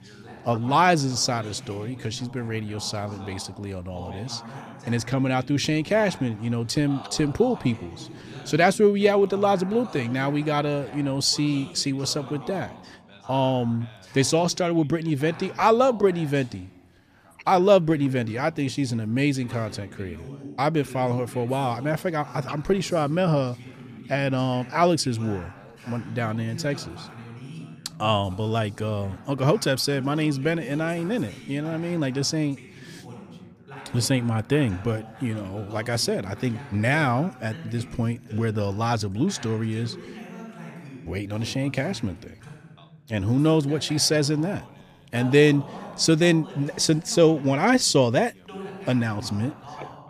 Eliza's side of the story because she's been radio silent basically on all of this. And it's coming out through Shane Cashman, you know, Tim, Tim pool peoples. So that's where we at with the Liza blue thing. Now we gotta, you know, see, see what's up with that. Um, this all started with Brittany Venti. I love Brittany Venti. I love Brittany Venti. I think she's an amazing content creator. I've been following her for a while. I mean, I think I, I, I'm pretty sure I met her at, um, Alex's war down there in Texas. Um, but like, uh, Uncle Hotep said, my name's Bennett and I ain't in it. You know what I mean? Like this ain't, this ain't my thing but you know like i said i think now at this point where the liza blue story is waiting on the shane cashman thing and who knows what she says in that and then so then so, so when i saw that announcement